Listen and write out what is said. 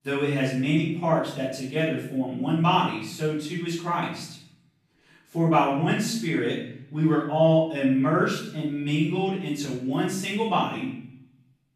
Though it has many parts that together form one body, so too is Christ. For by one Spirit we were all immersed and mingled into one single body.